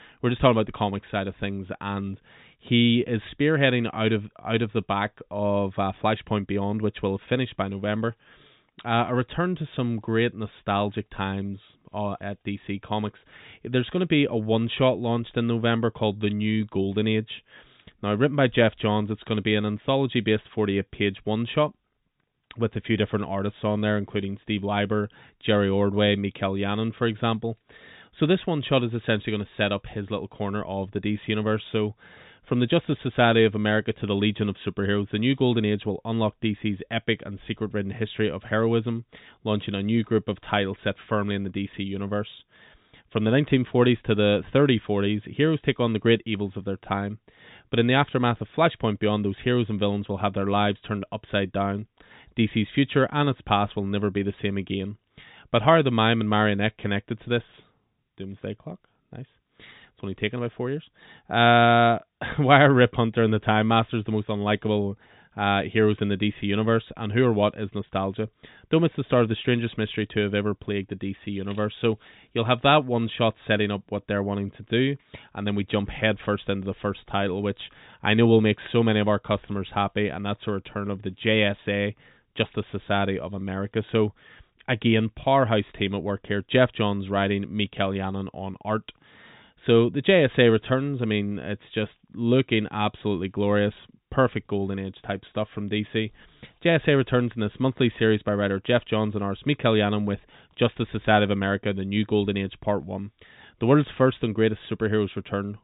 We're just talking about the comic side of things. And he is spearheading out of out of the back of uh, Flashpoint Beyond, which will finish by November a uh, return to some great nostalgic times uh, at dc comics there's going to be a one-shot launched in november called the new golden age now written by jeff johns it's going to be an anthology based 48 page one-shot with a few different artists on there including steve leiber jerry ordway Mikel yanon for example so this one shot is essentially going to set up his little corner of the dc universe so from the Justice Society of America to the Legion of Superheroes, the new Golden Age will unlock DC's epic and secret ridden history of heroism, launching a new group of titles set firmly in the DC universe. From the 1940s to the 3040s, heroes take on the great evils of their time. But in the aftermath of Flashpoint Beyond, those heroes and villains will have their lives turned upside down. DC's future and its past will never be the same again. But how are the mime and marionette connected to this? Doomsday clock. Nice. It's only taken about four years. Uh why are Rip Hunter and the Time Masters the most unlikable uh, heroes in the DC universe? And who or what is nostalgia? Don't miss the start of the strangest mystery to have ever plagued the DC universe. So you'll have that one shot setting up what they're wanting to do, and then we jump headfirst into the first title, which I know will make so many of our customers happy, and that's a return of the JSA, Justice Society of America. So again, powerhouse team at work here. Jeff Johns writing Mikkel Yannon on art. So the JSA returns. I mean, it's just looking absolutely glorious, perfect golden age type stuff from DC. JSA returns in this monthly series by writer Jeff Johns and artist Mike Kalaynom with Justice Society of America: The New Golden Age, Part One. The world's first and greatest superheroes return,